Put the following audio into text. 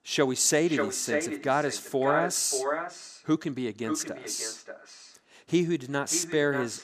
shall we say to these things? If God is for us, who can be against us? He who did not spare his